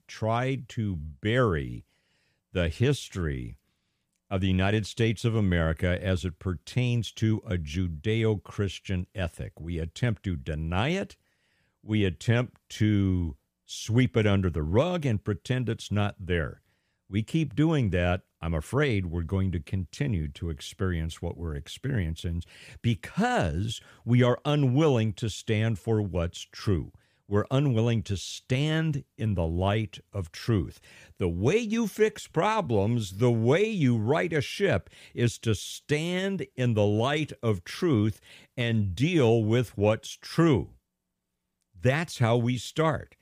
tried to bury the history of the United States of America as it pertains to a Judeo Christian ethic. We attempt to deny it. We attempt to sweep it under the rug and pretend it's not there. We keep doing that. I'm afraid we're going to continue to experience what we're experiencing because we are unwilling to stand for what's true. We're unwilling to stand in the light of truth. The way you fix problems, the way you write a ship, is to stand in the light of truth and deal with what's true. That's how we start.